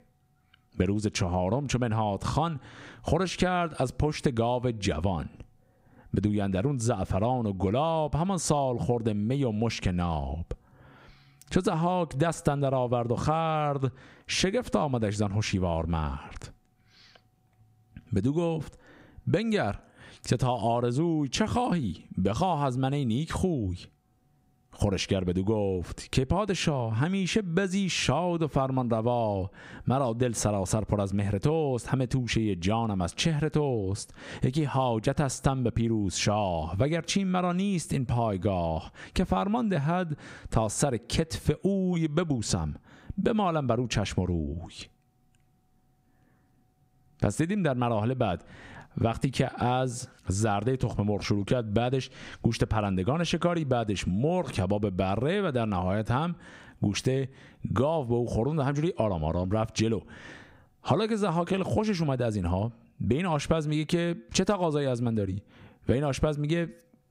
به روز چهارم چون منهاد خان خورش کرد از پشت گاو جوان به درون زعفران و گلاب همان سال خورده می و مشک ناب چو زهاک دست اندر آورد و خرد شگفت آمدش زن هوشیوار مرد بدو گفت بنگر که تا آرزوی چه خواهی بخواه از من نیک خوی خورشگر بدو گفت که پادشاه همیشه بزی شاد و فرمان روا مرا دل سراسر پر از مهر توست همه توشه جانم از چهره توست یکی حاجت هستم به پیروز شاه وگر چین مرا نیست این پایگاه که فرمان دهد تا سر کتف اوی ببوسم بمالم مالم برو چشم و روی پس دیدیم در مراحل بعد وقتی که از زرده تخم مرغ شروع کرد بعدش گوشت پرندگان شکاری بعدش مرغ کباب بره و در نهایت هم گوشت گاو به او خوردن و همجوری آرام آرام رفت جلو حالا که زهاکل خوشش اومد از اینها به این آشپز میگه که چه تقاضایی از من داری و این آشپز میگه